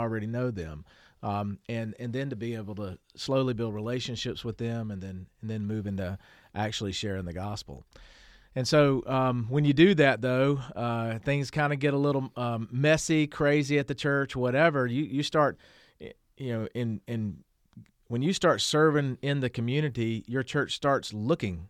already know them. Um, and and then to be able to slowly build relationships with them, and then and then move into actually sharing the gospel. And so um, when you do that, though, uh, things kind of get a little um, messy, crazy at the church, whatever. You, you start, you know, in, in when you start serving in the community, your church starts looking